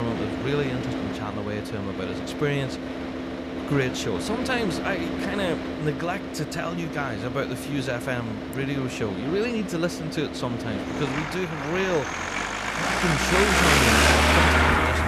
him. It was really interesting chatting away to him about his experience. Great show. Sometimes I kind of neglect to tell you guys about the Fuse FM radio show. You really need to listen to it sometimes because we do have real. Cracking shows on there that sometimes just